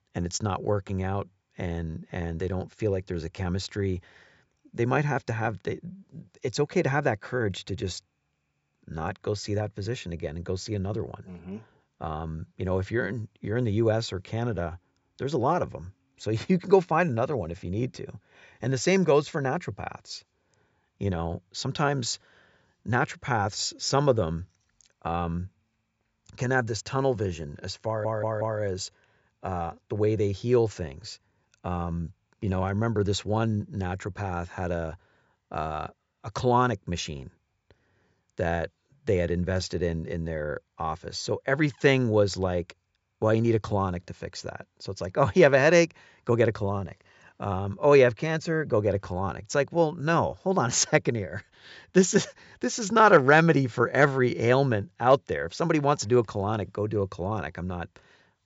and it's not working out, and, and they don't feel like there's a chemistry. They might have to have they, it's okay to have that courage to just not go see that physician again and go see another one. Mm-hmm. Um, you know if you're in, you're in the US or Canada, there's a lot of them. So you can go find another one if you need to. And the same goes for naturopaths. You know Sometimes naturopaths, some of them um, can have this tunnel vision as far as uh, the way they heal things. Um, you know, I remember this one naturopath had a uh, a colonic machine that they had invested in in their office. So everything was like, "Well, you need a colonic to fix that." So it's like, "Oh, you have a headache? Go get a colonic. Um, Oh, you have cancer? Go get a colonic." It's like, "Well, no, hold on a second here. This is this is not a remedy for every ailment out there. If somebody wants to do a colonic, go do a colonic. I'm not."